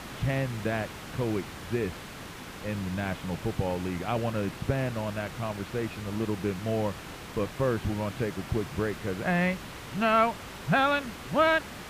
can that coexist in the national football league i want to expand on that conversation a little bit more but first we're going to take a quick break because ain't no helen